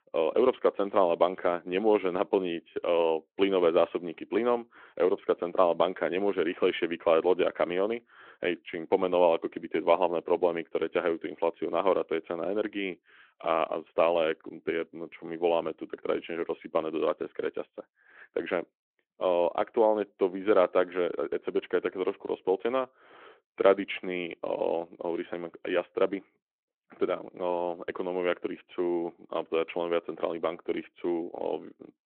Európska centrálna banka nemôže naplniť o, plynové zásobníky plynom, Európska centrálna banka nemôže rýchlejšie vykladať lode a kamiony, čím pomenovala ako keby tie dva hlavné problémy, ktoré ťahajú tú infláciu nahor, a to je cena energii a, stále tie, čo my voláme tu tak tradične, že do dodateľské reťazce. Takže o, aktuálne to vyzerá tak, že ECB je také trošku rozpoltená. Tradičný, o, hovorí sa im jastraby, teda no, ekonómovia, ktorí chcú, alebo teda členovia centrálnych bank, ktorí chcú